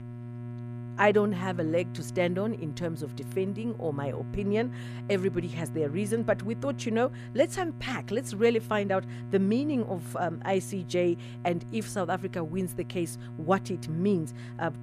I don't have a leg to stand on in terms of defending or my opinion. Everybody has their reason, but we thought, you know, let's unpack. Let's really find out the meaning of um, ICJ and if South Africa wins the case, what it means. Uh,